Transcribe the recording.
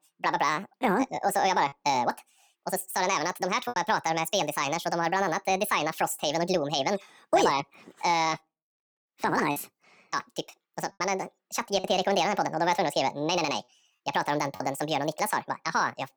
bla bla bla, och jag bara, uh, what? Och så sa den även att de här två pratar med speldesigners och de har bland annat uh, designat Frosthaven och Gloomhaven och Oj! Bara, uh, Fan vad va. nice. Ja, typ. Men ChatGPT rekommenderade den här podden och då var jag tvungen att skriva nej, nej, nej. nej. Jag pratar om den podden som Björn och Niklas har. Jaha, jag,